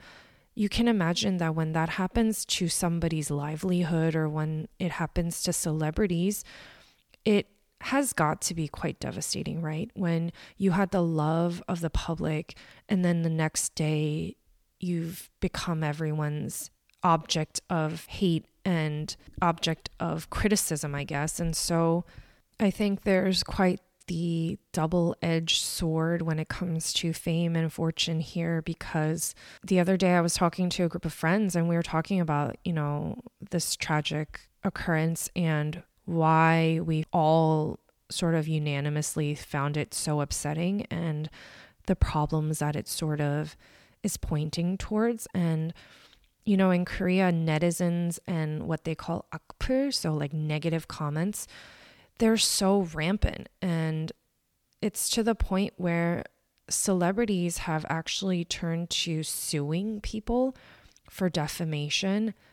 you can imagine that when that happens to somebody's livelihood or when it happens to celebrities it has got to be quite devastating right when you had the love of the public and then the next day you've become everyone's Object of hate and object of criticism, I guess. And so I think there's quite the double edged sword when it comes to fame and fortune here because the other day I was talking to a group of friends and we were talking about, you know, this tragic occurrence and why we all sort of unanimously found it so upsetting and the problems that it sort of is pointing towards. And you know in korea netizens and what they call akpur so like negative comments they're so rampant and it's to the point where celebrities have actually turned to suing people for defamation